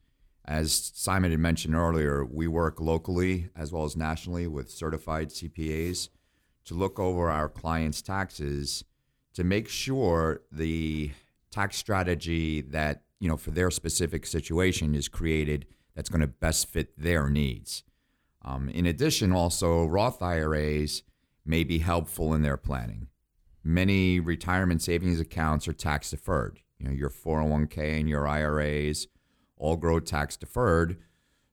As Simon had mentioned earlier, we work locally as well as nationally with certified CPAs. To look over our clients' taxes to make sure the tax strategy that, you know, for their specific situation is created that's gonna best fit their needs. Um, in addition, also, Roth IRAs may be helpful in their planning. Many retirement savings accounts are tax deferred. You know, your 401k and your IRAs all grow tax deferred.